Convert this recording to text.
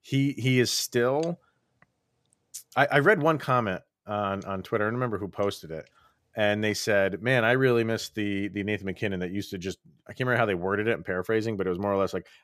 he he is still I, I read one comment. On, on Twitter, I don't remember who posted it. And they said, Man, I really miss the the Nathan McKinnon that used to just, I can't remember how they worded it in paraphrasing, but it was more or less like,